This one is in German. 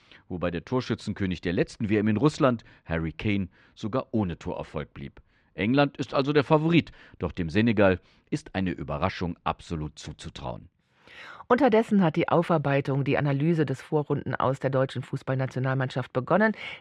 wobei der Torschützenkönig der letzten WM in Russland, Harry Kane, sogar ohne Torerfolg blieb. England ist also der Favorit, doch dem Senegal ist eine Überraschung absolut zuzutrauen. Unterdessen hat die Aufarbeitung, die Analyse des Vorrunden aus der deutschen Fußballnationalmannschaft begonnen.